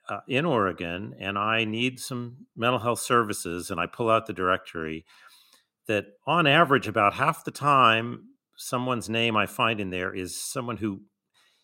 in Oregon and I need some mental health services and I pull out the directory, that on average, about half the time, someone's name I find in there is someone who